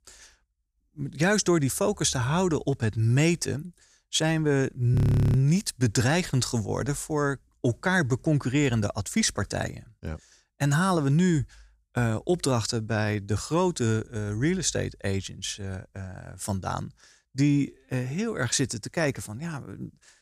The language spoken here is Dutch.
Juist door die focus te houden op het meten, zijn we niet bedreigend geworden voor elkaar beconcurrerende adviespartijen. Ja. En halen we nu uh, opdrachten bij de grote uh, real estate agents uh, uh, vandaan, die uh, heel erg zitten te kijken van ja,